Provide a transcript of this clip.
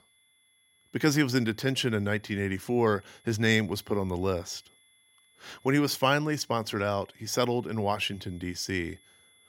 Because he was in detention in 1984, his name was put on the list. When he was finally sponsored out, he settled in Washington, D.C.